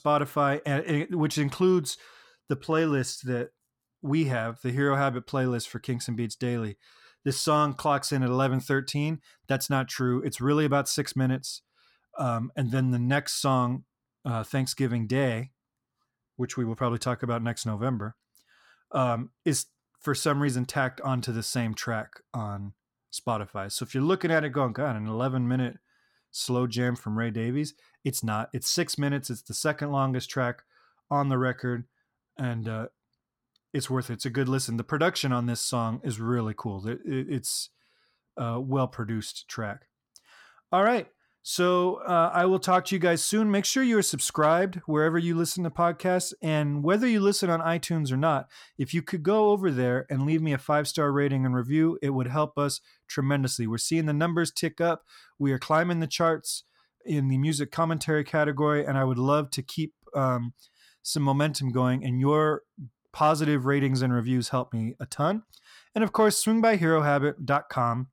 which includes the playlist that we have the hero habit playlist for kings and beats daily this song clocks in at 11.13 that's not true it's really about six minutes um, and then the next song uh, thanksgiving day which we will probably talk about next november um, is for some reason tacked onto the same track on spotify so if you're looking at it going God, an 11 minute Slow Jam from Ray Davies. It's not. It's six minutes. It's the second longest track on the record. And uh, it's worth it. It's a good listen. The production on this song is really cool. It's a well produced track. All right. So, uh, I will talk to you guys soon. Make sure you are subscribed wherever you listen to podcasts. And whether you listen on iTunes or not, if you could go over there and leave me a five star rating and review, it would help us tremendously. We're seeing the numbers tick up. We are climbing the charts in the music commentary category. And I would love to keep um, some momentum going. And your positive ratings and reviews help me a ton. And of course, swingbyherohabit.com,